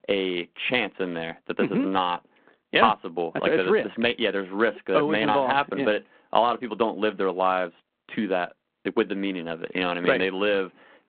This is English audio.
a chance in there that this mm-hmm. is not yeah. possible. Like, a, it's this risk. This may, yeah, there's risk that it may not lot. happen. Yeah. But it, a lot of people don't live their lives to that with the meaning of it. You know what I mean? Right. They live.